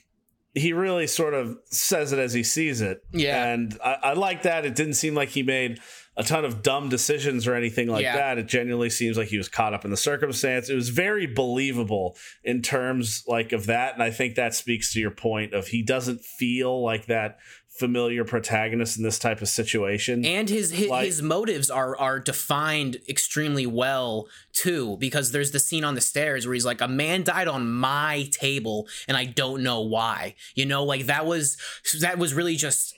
he really sort of says it as he sees it yeah and i, I like that it didn't seem like he made a ton of dumb decisions or anything like yeah. that it genuinely seems like he was caught up in the circumstance it was very believable in terms like of that and i think that speaks to your point of he doesn't feel like that familiar protagonist in this type of situation and his his, like, his motives are are defined extremely well too, because there's the scene on the stairs where he's like, a man died on my table and I don't know why. You know, like that was that was really just